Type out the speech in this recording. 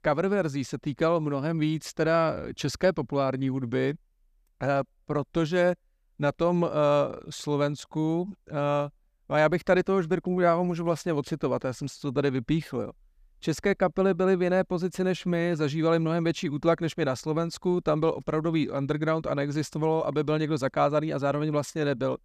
verzí se týkal mnohem víc teda české populární hudby. Uh, protože na tom uh, Slovensku. Uh, a já bych tady toho Žbirku, můžu vlastně ocitovat, já jsem si to tady vypíchl. České kapely byly v jiné pozici než my, zažívaly mnohem větší útlak než my na Slovensku, tam byl opravdový underground a neexistovalo, aby byl někdo zakázaný a zároveň vlastně nebyl,